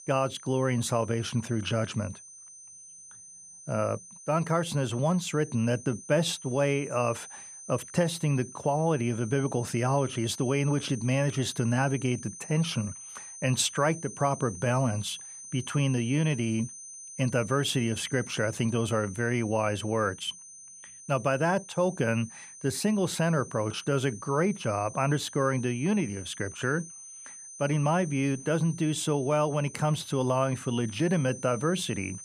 god's glory and salvation through judgment uh, Don Carson has once written that the best way of, of testing the quality of a biblical theology is the way in which it manages to navigate the tension and strike the proper balance between the unity and diversity of Scripture. I think those are very wise words. Now, by that token, the single center approach does a great job underscoring the unity of Scripture, but in my view, it doesn't do so well when it comes to allowing for legitimate diversity.